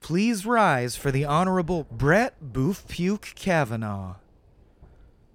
please rise for the honorable brett Boofpuke kavanaugh.